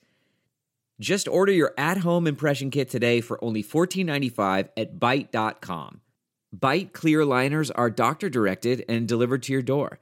Just order your at home impression kit today for only $14.95 at bite.com. Bite clear liners are doctor directed and delivered to your door.